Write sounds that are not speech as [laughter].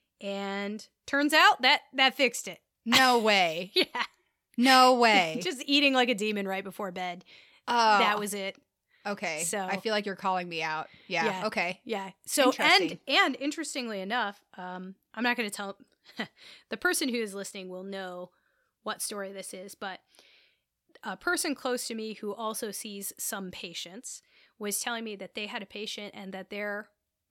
and turns out that that fixed it. No way. [laughs] yeah. No way. [laughs] just eating like a demon right before bed. Oh. That was it. Okay, so I feel like you're calling me out. Yeah. yeah okay. Yeah. So, and and interestingly enough, um, I'm not going to tell [laughs] the person who is listening will know what story this is. But a person close to me who also sees some patients was telling me that they had a patient and that their